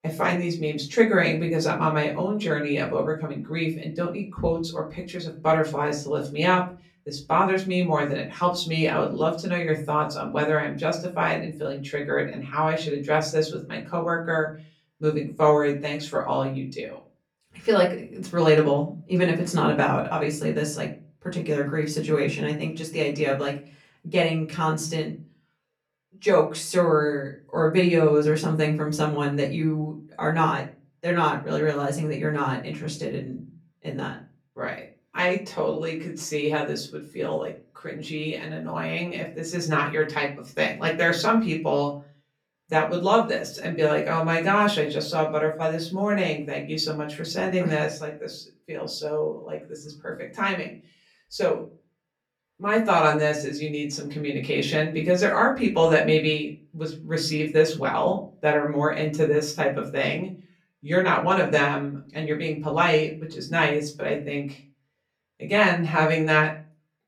I find these memes triggering because I'm on my own journey of overcoming grief and don't need quotes or pictures of butterflies to lift me up. This bothers me more than it helps me. I would love to know your thoughts on whether I'm justified in feeling triggered and how I should address this with my coworker moving forward. Thanks for all you do i feel like it's relatable even if it's not about obviously this like particular grief situation i think just the idea of like getting constant jokes or or videos or something from someone that you are not they're not really realizing that you're not interested in in that right i totally could see how this would feel like cringy and annoying if this is not your type of thing like there are some people That would love this and be like, oh my gosh, I just saw a butterfly this morning. Thank you so much for sending this. Like, this feels so like this is perfect timing. So my thought on this is you need some communication because there are people that maybe was receive this well that are more into this type of thing. You're not one of them, and you're being polite, which is nice, but I think again, having that.